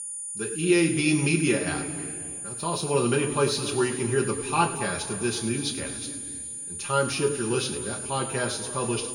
the EAB Media app. Now, it's also one of the many places where you can hear the podcast of this newscast. And time shift your listening. That podcast is published